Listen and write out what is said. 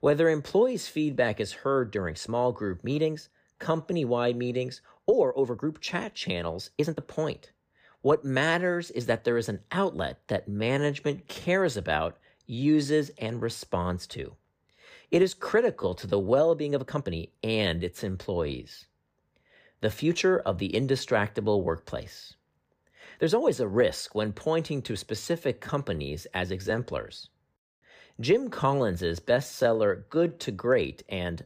Whether employees' feedback is heard during small group meetings, company-wide meetings, or over group chat channels isn't the point. What matters is that there is an outlet that management cares about, uses, and responds to. It is critical to the well-being of a company and its employees. The future of the indistractable workplace. There's always a risk when pointing to specific companies as exemplars jim collins's bestseller good to great and